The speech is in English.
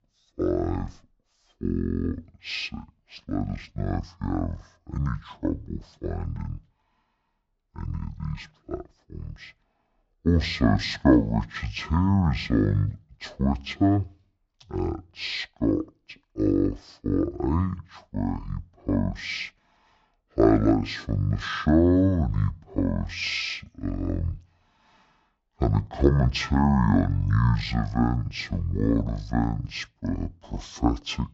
546 Let us know if you have any trouble finding any of these platforms. Also, Scott Richards here is on Twitter, at Scott R4H, where he posts highlights from the show and he posts um, kind of commentary on news events and world events, but